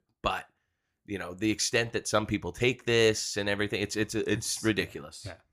But you know, the extent that some people take this and everything, it's it's it's ridiculous.